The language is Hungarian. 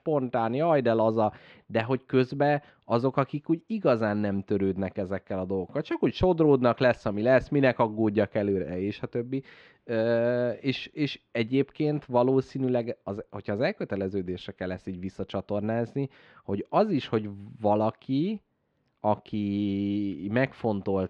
jaj, de laza, de hogy közben azok, akik úgy igazán nem törődnek ezekkel a dolgokkal, csak úgy sodródnak, lesz, ami lesz, minek aggódjak előre, és a többi. Ö, és, és egyébként valószínűleg, az, hogyha az elköteleződésre kell ezt így visszacsatornázni, hogy az is, hogy valaki, aki